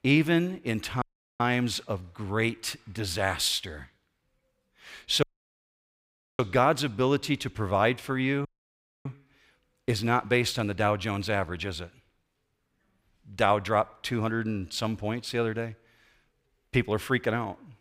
even in times of great disaster. So God's ability to provide for you is not based on the Dow Jones average, is it? Dow dropped 200 and some points the other day. People are freaking out.